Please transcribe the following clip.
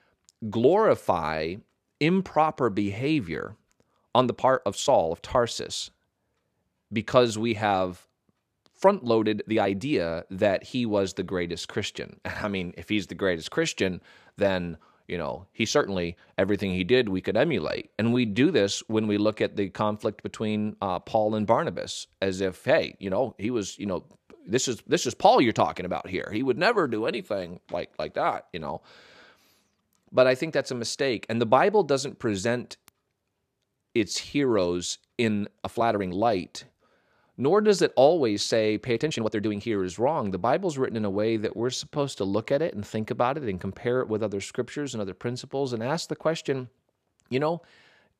glorify improper behavior on the part of Saul of Tarsus because we have. Front loaded the idea that he was the greatest Christian. I mean, if he's the greatest Christian, then you know he certainly everything he did we could emulate, and we do this when we look at the conflict between uh, Paul and Barnabas, as if hey, you know, he was, you know, this is this is Paul you're talking about here. He would never do anything like, like that, you know. But I think that's a mistake, and the Bible doesn't present its heroes in a flattering light. Nor does it always say, pay attention, what they're doing here is wrong. The Bible's written in a way that we're supposed to look at it and think about it and compare it with other scriptures and other principles and ask the question you know,